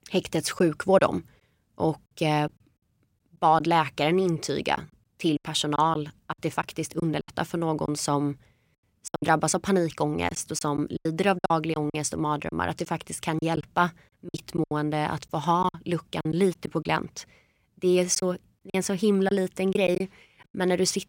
häktets sjukvård om och bad läkaren intyga till personal att det faktiskt underlättar för någon som, som drabbas av panikångest och som lider av daglig ångest och mardrömmar att det faktiskt kan hjälpa mitt mående att få ha luckan lite på glänt det är, så, det är en så himla liten grej men när du